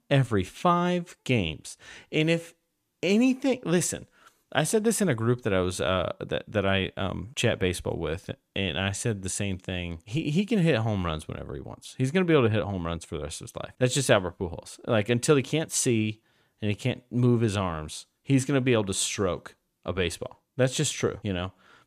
every five games. And if anything, listen. I said this in a group that I was uh, that that I um, chat baseball with, and I said the same thing. He, he can hit home runs whenever he wants. He's gonna be able to hit home runs for the rest of his life. That's just Albert Pujols. Like until he can't see and he can't move his arms, he's gonna be able to stroke a baseball. That's just true, you know.